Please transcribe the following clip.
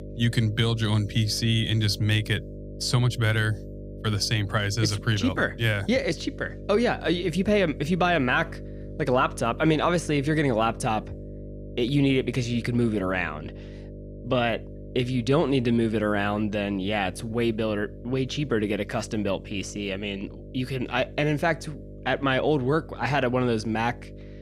you can build your own PC and just make it so much better for the same price it's as a pre-built yeah yeah it's cheaper oh yeah if you pay a, if you buy a mac like a laptop i mean obviously if you're getting a laptop it, you need it because you can move it around but if you don't need to move it around then yeah it's way builder, way cheaper to get a custom built pc i mean you can I, and in fact at my old work i had a, one of those mac